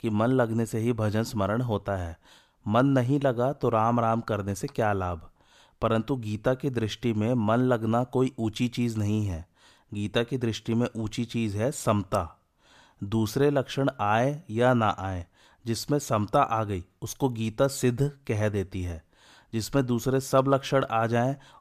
कि मन लगने से ही भजन स्मरण होता है मन नहीं लगा तो राम राम करने से क्या लाभ परंतु गीता की दृष्टि में मन लगना कोई ऊंची चीज़ नहीं है गीता की दृष्टि में ऊंची चीज़ है समता दूसरे लक्षण आए या ना आए जिसमें समता आ गई उसको गीता सिद्ध कह देती है जिसमें दूसरे सब लक्षण आ जाएं